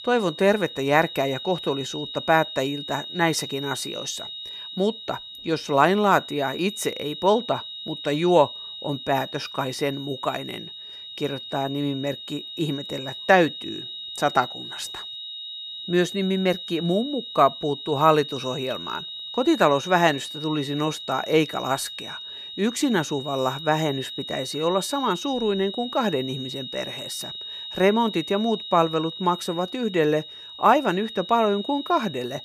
Toivon tervettä järkeä ja kohtuullisuutta päättäjiltä näissäkin asioissa. Mutta jos lainlaatija itse ei polta, mutta juo, on päätös kai sen mukainen, kirjoittaa nimimerkki ihmetellä täytyy satakunnasta. Myös nimimerkki muun mukaan puuttuu hallitusohjelmaan. Kotitalousvähennystä tulisi nostaa eikä laskea. Yksin asuvalla vähennys pitäisi olla saman suuruinen kuin kahden ihmisen perheessä. Remontit ja muut palvelut maksavat yhdelle aivan yhtä paljon kuin kahdelle,